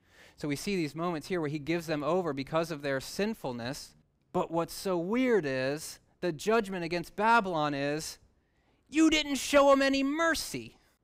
So we see these moments here where he gives them over because of their sinfulness. But what's so weird is the judgment against Babylon is you didn't show them any mercy.